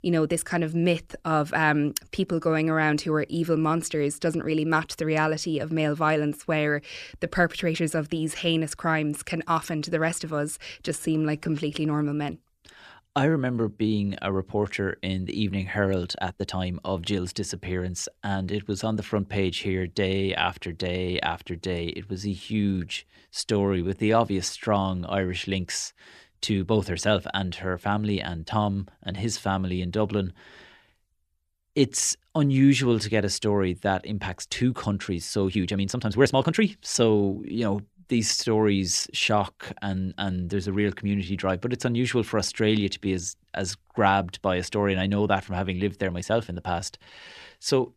You know, this kind of myth of um, people going around who are evil monsters doesn't really match the reality of male violence, where the perpetrators of these heinous crimes can often, to the rest of us, just seem like completely normal men. I remember being a reporter in the Evening Herald at the time of Jill's disappearance, and it was on the front page here day after day after day. It was a huge story with the obvious strong Irish links to both herself and her family, and Tom and his family in Dublin. It's unusual to get a story that impacts two countries so huge. I mean, sometimes we're a small country, so you know these stories shock and and there's a real community drive but it's unusual for australia to be as as grabbed by a story and i know that from having lived there myself in the past so